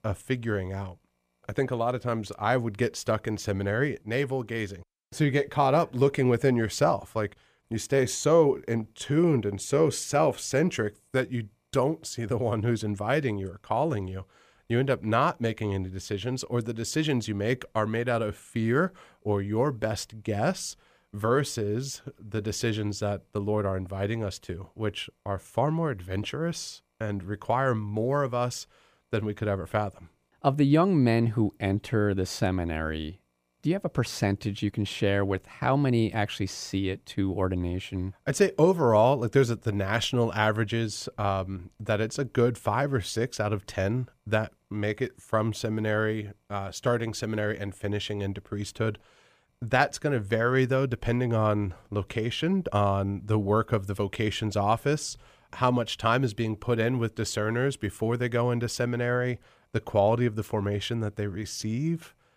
a figuring out. I think a lot of times I would get stuck in seminary navel gazing. So you get caught up looking within yourself. Like you stay so in tuned and so self centric that you don't see the one who's inviting you or calling you. You end up not making any decisions, or the decisions you make are made out of fear or your best guess. Versus the decisions that the Lord are inviting us to, which are far more adventurous and require more of us than we could ever fathom. Of the young men who enter the seminary, do you have a percentage you can share with how many actually see it to ordination? I'd say overall, like there's a, the national averages, um, that it's a good five or six out of 10 that make it from seminary, uh, starting seminary and finishing into priesthood. That's going to vary, though, depending on location, on the work of the vocation's office, how much time is being put in with discerners before they go into seminary, the quality of the formation that they receive.